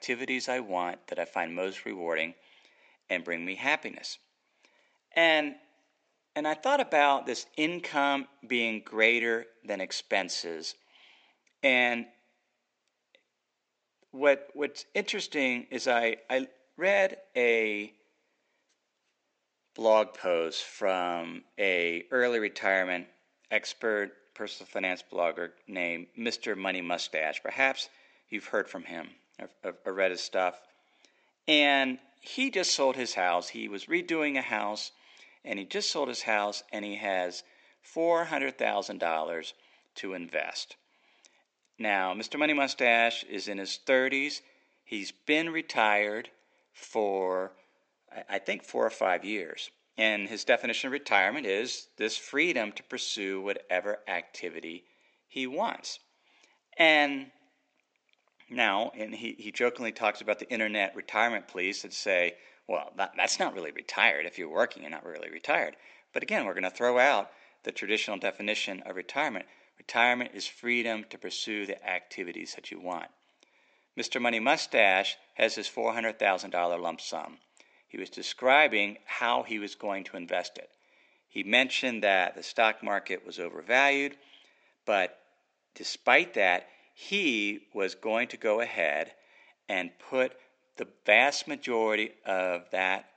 I want that I find most rewarding, and bring me happiness. And and I thought about this income being greater than expenses. And what what's interesting is I I read a blog post from a early retirement expert personal finance blogger named Mr. Money Mustache. Perhaps you've heard from him or, or read his stuff. And he just sold his house. He was redoing a house and he just sold his house and he has four hundred thousand dollars to invest. Now Mr. Money Mustache is in his thirties. He's been retired for I think four or five years, and his definition of retirement is this freedom to pursue whatever activity he wants. And now, and he, he jokingly talks about the internet retirement police that say, well, that, that's not really retired. If you're working, you're not really retired. But again, we're going to throw out the traditional definition of retirement. Retirement is freedom to pursue the activities that you want. Mr. Money Mustache has his $400,000 lump sum he was describing how he was going to invest it he mentioned that the stock market was overvalued but despite that he was going to go ahead and put the vast majority of that